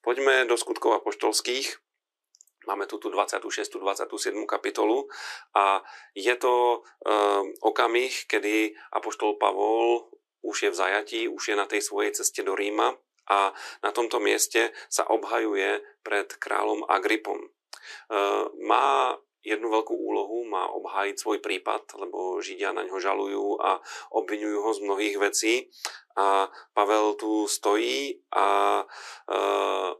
Poďme do skutkov apoštolských. Máme tu 26. 27. kapitolu a je to e, okamih, kedy apoštol Pavol už je v zajatí, už je na tej svojej ceste do Ríma a na tomto mieste sa obhajuje pred kráľom Agripom. E, má Jednu veľkú úlohu má obhájiť svoj prípad, lebo Židia na ňo žalujú a obviňujú ho z mnohých vecí. A Pavel tu stojí a e,